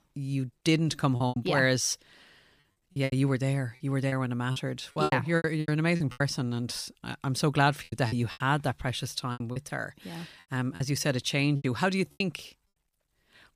you didn't come home, yeah. whereas yeah you were there you were there when it mattered well yeah. you're you're an amazing person and I'm so glad for you that you had that precious time with her yeah um, as you said it changed you how do you think